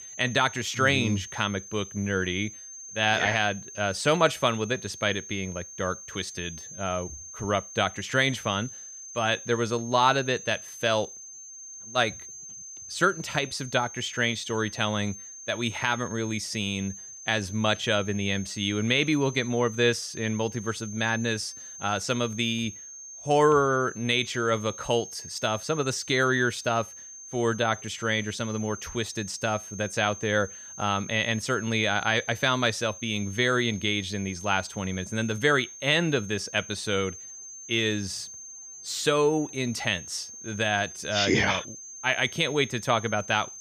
and Doctor Strange mm. comic book nerdy that yeah. I had uh, so much fun with it, despite it being like dark, twisted, uh, corrupt Doctor Strange fun. But there was a lot of it that felt like. Certain types of Doctor Strange storytelling that we haven't really seen as much of in the MCU. And maybe we'll get more of this in Multiverse of Madness, uh, some of the horror nature of occult stuff, some of the scarier stuff for Doctor Strange, or some of the more twisted stuff that's out there. Um, and, and certainly, I, I found myself being very engaged in these last 20 minutes. And then the very end of this episode is so intense that. Uh, yeah. you know, i can't wait to talk about that